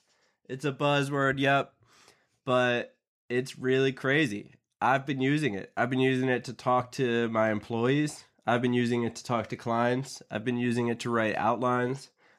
It's a buzzword, yep, but it's really crazy. I've been using it. I've been using it to talk to my employees. I've been using it to talk to clients. I've been using it to write outlines.